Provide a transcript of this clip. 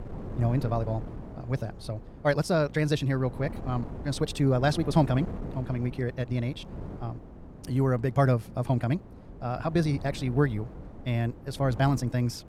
you know, into volleyball uh, with that. So all right let's uh, transition here real quick i'm going to switch to uh, last week was homecoming homecoming week here at, at dnh um, you were a big part of, of homecoming uh, how busy actually were you and as far as balancing things